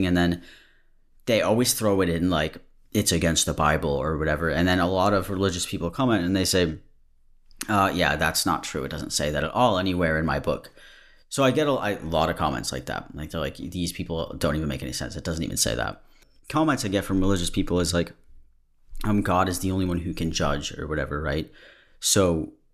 and then they always throw it in like it's against the bible or whatever and then a lot of religious people comment and they say uh, yeah that's not true it doesn't say that at all anywhere in my book so i get a lot of comments like that like they're like these people don't even make any sense it doesn't even say that comments i get from religious people is like um, god is the only one who can judge or whatever right so